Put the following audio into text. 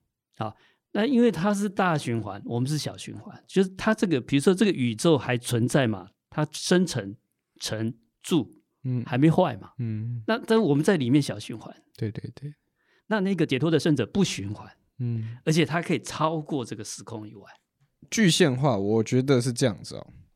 嗯，好，那因为它是大循环，我们是小循环，就是它这个，比如说这个宇宙还存在嘛，它生成沉,沉住，嗯，还没坏嘛，嗯，那但是我们在里面小循环，对对对。那那个解脱的胜者不循环，嗯，而且它可以超过这个时空以外。具现化，我觉得是这样子哦